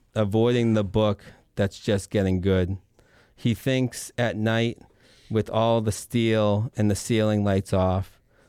avoiding the book that's just getting good he thinks at night with all the steel and the ceiling lights off